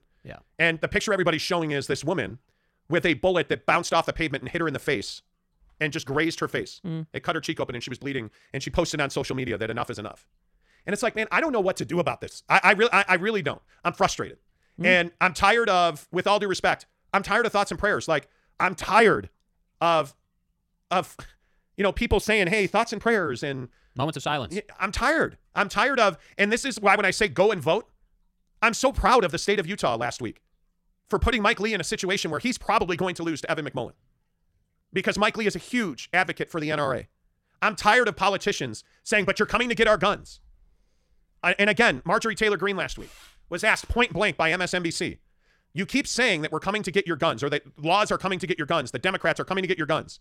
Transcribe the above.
yeah and the picture everybody's showing is this woman with a bullet that bounced off the pavement and hit her in the face and just grazed her face mm. it cut her cheek open and she was bleeding and she posted on social media that enough is enough and it's like, man, I don't know what to do about this. I, I really I, I really don't. I'm frustrated. Mm-hmm. And I'm tired of, with all due respect, I'm tired of thoughts and prayers. Like I'm tired of of you know, people saying, Hey, thoughts and prayers and moments of silence. I'm tired. I'm tired of and this is why when I say go and vote, I'm so proud of the state of Utah last week. For putting Mike Lee in a situation where he's probably going to lose to Evan McMullen. Because Mike Lee is a huge advocate for the NRA. I'm tired of politicians saying, but you're coming to get our guns. I, and again, Marjorie Taylor Greene last week was asked point blank by MSNBC You keep saying that we're coming to get your guns, or that laws are coming to get your guns, the Democrats are coming to get your guns.